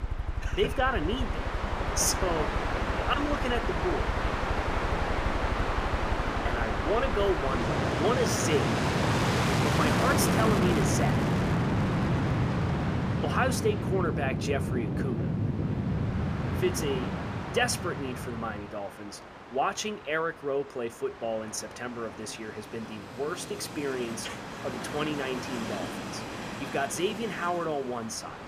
they've got a need there. So I'm looking at the board. And I want to go one way. I want to zig, but my heart's telling me to zag here. Ohio State cornerback Jeffrey Okuda fits a desperate need for the Miami Dolphins. Watching Eric Rowe play football in September of this year has been the worst experience of the 2019 Dolphins. You've got Xavier Howard on one